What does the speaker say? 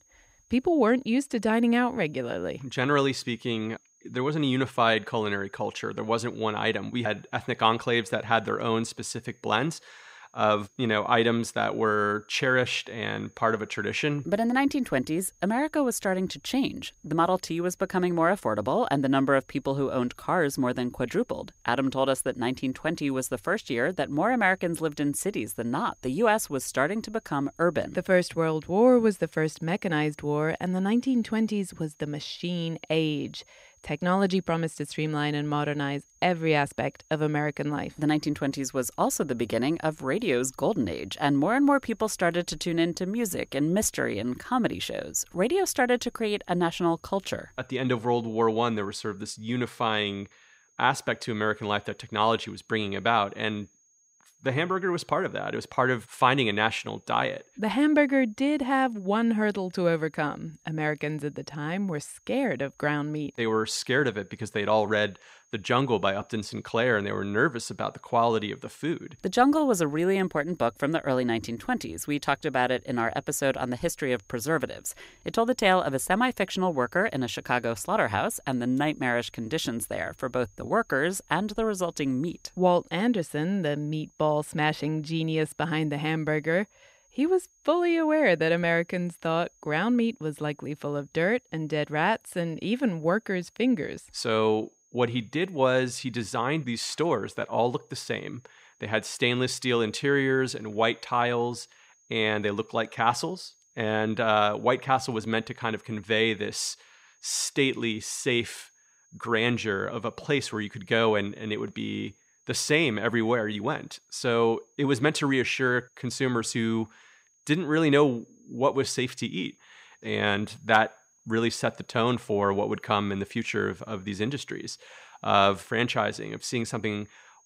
People weren't used to dining out regularly. Generally speaking, there wasn't a unified culinary culture, there wasn't one item. We had ethnic enclaves that had their own specific blends of, you know, items that were cherished and part of a tradition. But in the 1920s, America was starting to change. The Model T was becoming more affordable and the number of people who owned cars more than quadrupled. Adam told us that 1920 was the first year that more Americans lived in cities than not. The US was starting to become urban. The First World War was the first mechanized war and the 1920s was the machine age. Technology promised to streamline and modernize every aspect of American life. The 1920s was also the beginning of radio 's golden age, and more and more people started to tune into music and mystery and comedy shows. Radio started to create a national culture at the end of World War one. there was sort of this unifying aspect to American life that technology was bringing about and the hamburger was part of that. It was part of finding a national diet. The hamburger did have one hurdle to overcome. Americans at the time were scared of ground meat, they were scared of it because they'd all read. The Jungle by Upton Sinclair, and they were nervous about the quality of the food. The Jungle was a really important book from the early 1920s. We talked about it in our episode on the history of preservatives. It told the tale of a semi fictional worker in a Chicago slaughterhouse and the nightmarish conditions there for both the workers and the resulting meat. Walt Anderson, the meatball smashing genius behind the hamburger, he was fully aware that Americans thought ground meat was likely full of dirt and dead rats and even workers' fingers. So, what he did was he designed these stores that all looked the same. They had stainless steel interiors and white tiles, and they looked like castles. And uh, White Castle was meant to kind of convey this stately, safe grandeur of a place where you could go and, and it would be the same everywhere you went. So it was meant to reassure consumers who didn't really know what was safe to eat. And that Really set the tone for what would come in the future of, of these industries, of franchising, of seeing something